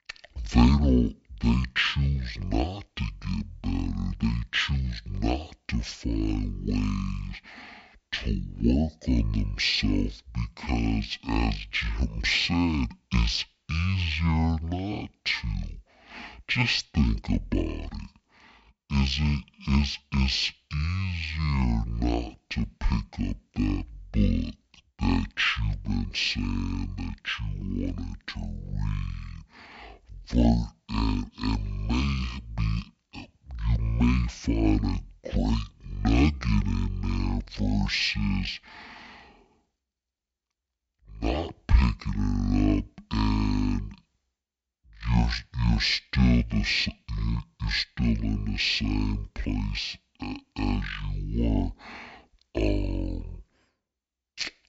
they don't. They choose not to get better. They choose not to find ways to work on themselves because, as Jim said, it's easier not to. Just think about it. Is it is it's easier not to pick up that book that you've been saying that you wanted to read, Vert, and and maybe you may find a great nugget in there versus not picking it up and. You're, you're still the you're still in the same place as you were.